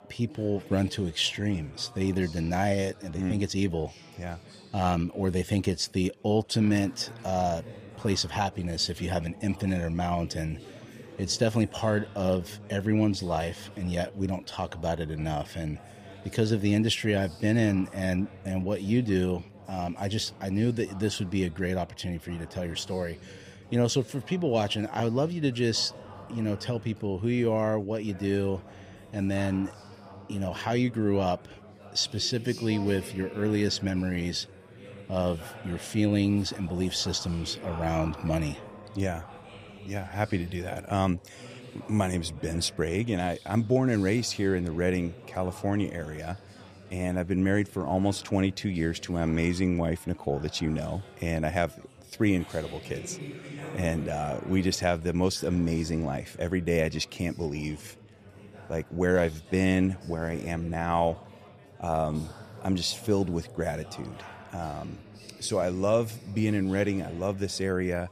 people run to extremes they either deny it and they mm. think it's evil yeah um, or they think it's the ultimate uh place of happiness if you have an infinite amount and it's definitely part of everyone's life and yet we don't talk about it enough and because of the industry i've been in and and what you do um, i just i knew that this would be a great opportunity for you to tell your story you know so for people watching i would love you to just you know tell people who you are what you do and then you know how you grew up specifically with your earliest memories of your feelings and belief systems around money, yeah, yeah, happy to do that. Um, my name is Ben Sprague, and I am born and raised here in the Reading, California area, and I've been married for almost 22 years to my amazing wife Nicole, that you know, and I have three incredible kids, and uh, we just have the most amazing life every day. I just can't believe, like where I've been, where I am now. Um, I'm just filled with gratitude. Um, so I love being in Reading. I love this area.